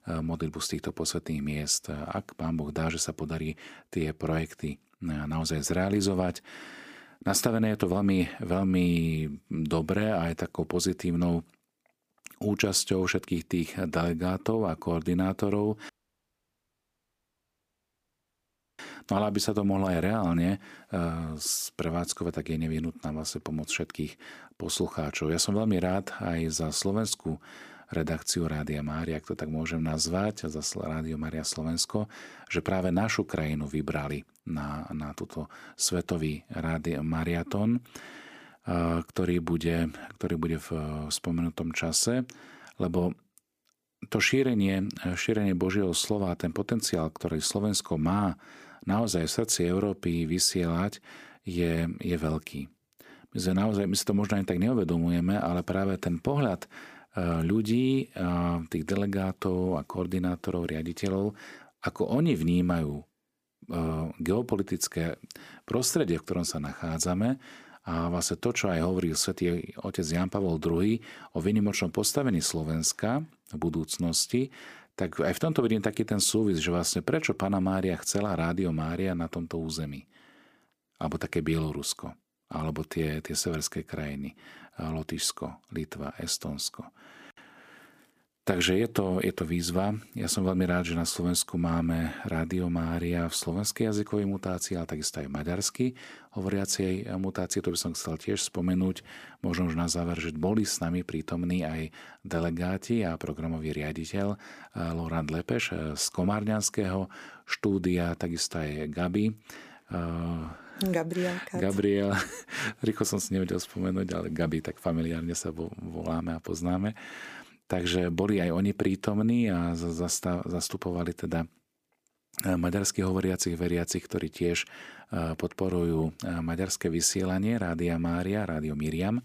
modlitbu z týchto posvetných miest. Ak pán Boh dá, že sa podarí tie projekty naozaj zrealizovať, Nastavené je to veľmi, veľmi dobre a aj takou pozitívnou účasťou všetkých tých delegátov a koordinátorov. No ale aby sa to mohlo aj reálne sprevádzkovať, tak je nevyhnutná vlastne pomoc všetkých poslucháčov. Ja som veľmi rád aj za slovenskú redakciu Rádia Mária, ak to tak môžem nazvať, za Rádio Mária Slovensko, že práve našu krajinu vybrali na, na túto svetový Rádio Mariaton, ktorý, ktorý bude v spomenutom čase, lebo to šírenie, šírenie Božieho slova ten potenciál, ktorý Slovensko má naozaj v srdci Európy vysielať, je, je veľký. My, naozaj, my si to možno ani tak neuvedomujeme, ale práve ten pohľad ľudí, tých delegátov a koordinátorov, riaditeľov, ako oni vnímajú geopolitické prostredie, v ktorom sa nachádzame, a vlastne to, čo aj hovoril svätý otec Jan Pavel II o vynimočnom postavení Slovenska, v budúcnosti, tak aj v tomto vidím taký ten súvis, že vlastne prečo Pana Mária chcela Rádio Mária na tomto území? Alebo také Bielorusko, alebo tie, tie severské krajiny, Lotyšsko, Litva, Estonsko. Takže je to, je to, výzva. Ja som veľmi rád, že na Slovensku máme Rádio Mária v slovenskej jazykovej mutácii, ale takisto aj maďarsky hovoriacej mutácii. To by som chcel tiež spomenúť. Možno už na záver, že boli s nami prítomní aj delegáti a programový riaditeľ Laurent Lepeš z Komárňanského štúdia, takisto aj Gabi. Gabriel, Kat. Gabriel. Rýchlo som si nevedel spomenúť, ale Gabi, tak familiárne sa voláme a poznáme. Takže boli aj oni prítomní a zastupovali teda maďarsky hovoriacich veriacich, ktorí tiež podporujú maďarské vysielanie Rádia Mária, Rádio Miriam.